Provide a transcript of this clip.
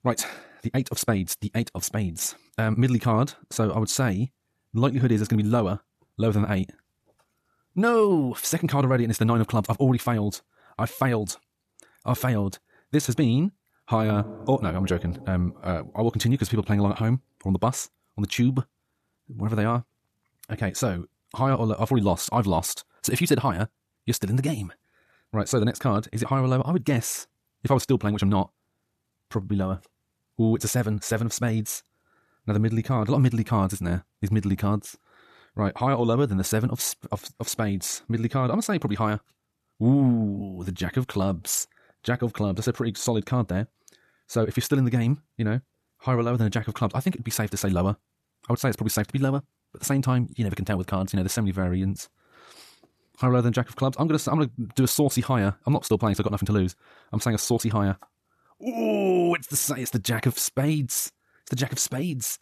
right, the eight of spades. The eight of spades. Um, middly card. So I would say, likelihood is it's going to be lower, lower than the eight. No! Second card already, and it's the Nine of Clubs. I've already failed. I've failed. I've failed. This has been Higher... or oh, no, I'm joking. Um, uh, I will continue, because people are playing along at home, or on the bus, on the tube, wherever they are. Okay, so, Higher or... Lo- I've already lost. I've lost. So if you said Higher, you're still in the game. Right, so the next card, is it higher or lower? I would guess, if I was still playing, which I'm not, probably lower. Ooh, it's a seven, seven of spades. Another middly card, a lot of middly cards, isn't there? These middly cards. Right, higher or lower than the seven of, sp- of, of spades? Middly card, I'm going to say probably higher. Ooh, the jack of clubs. Jack of clubs, that's a pretty solid card there so if you're still in the game you know higher or lower than a jack of clubs i think it'd be safe to say lower i would say it's probably safe to be lower but at the same time you never can tell with cards you know there's so many variants higher or lower than jack of clubs i'm gonna, I'm gonna do a saucy higher i'm not still playing so i've got nothing to lose i'm saying a saucy higher Ooh, it's the it's the jack of spades it's the jack of spades